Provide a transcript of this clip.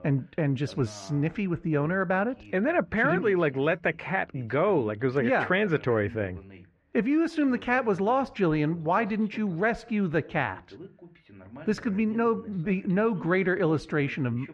and, and just was sniffy with the owner about it. And then apparently like let the cat go. Like it was like yeah, a transitory thing. If you assume the cat was lost, Jillian, why didn't you rescue the cat? This could be no be no greater illustration of